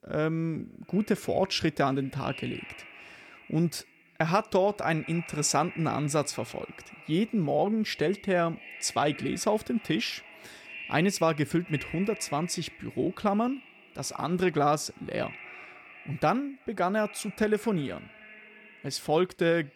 gute Fortschritte an den Tag gelegt. Und er hat dort einen interessanten Ansatz verfolgt. Jeden Morgen stellte er zwei Gläser auf den Tisch. Eines war gefüllt mit 120 Büroklammern, das andere Glas leer. Und dann begann er zu telefonieren. Es folgte